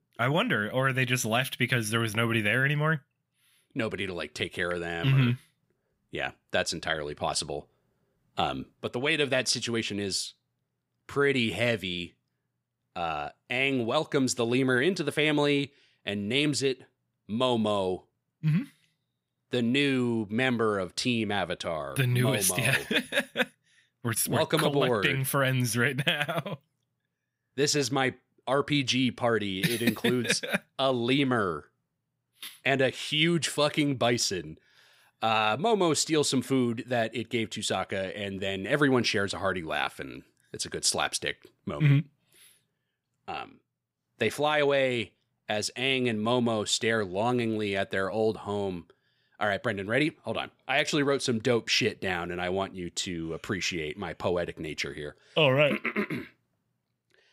I wonder. Or they just left because there was nobody there anymore? Nobody to like take care of them. Mm-hmm. Or... Yeah, that's entirely possible. Um, but the weight of that situation is pretty heavy. Uh Aang welcomes the lemur into the family and names it Momo. Mm-hmm. The new member of Team Avatar. The newest Momo. Yeah. We're welcome collecting aboard being friends right now this is my rpg party it includes a lemur and a huge fucking bison uh, momo steals some food that it gave to Sokka, and then everyone shares a hearty laugh and it's a good slapstick moment mm-hmm. um, they fly away as ang and momo stare longingly at their old home all right, Brendan, ready? Hold on. I actually wrote some dope shit down, and I want you to appreciate my poetic nature here. All right.